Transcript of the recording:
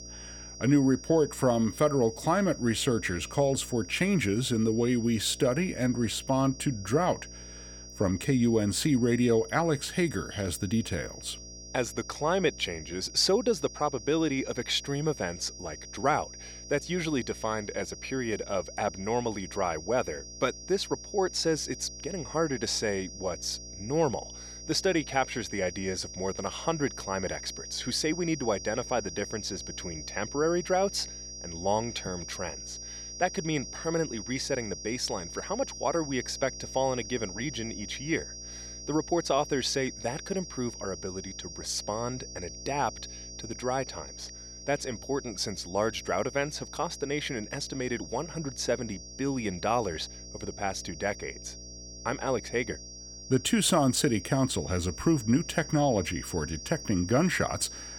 A new report from federal climate researchers calls for changes in the way we study and respond to drought. From KUNC Radio, Alex Hager has the details. As the climate changes, so does the probability of extreme events like drought. That's usually defined as a period of abnormally dry weather, but this report says it's getting harder to say what's normal. The study captures the ideas of more than 100 climate experts who say we need to identify the differences between temporary droughts and long term trends. That could mean permanently resetting the baseline for how much water we expect to fall in a given region each year. The report's authors say that could improve our ability to respond and adapt to the dry times. That's important since large drought events have cost the nation an estimated $170 billion over the past two decades. I'm Alex Hager. The Tucson City Council has approved new technology for detecting gunshots